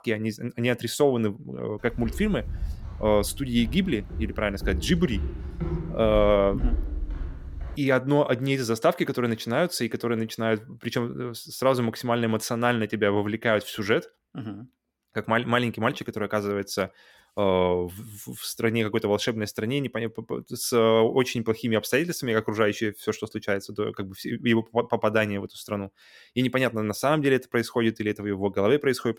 они, они отрисованы как мультфильмы студии Гибли, или, правильно сказать, Джибри. Mm-hmm. И одно, одни из заставки, которые начинаются, и которые начинают... Причем сразу максимально эмоционально тебя вовлекают в сюжет, mm-hmm. как мал, маленький мальчик, который оказывается в стране какой-то волшебной стране с очень плохими обстоятельствами, окружающие все, что случается, то, как бы, его попадание в эту страну и непонятно на самом деле это происходит или это в его голове происходит,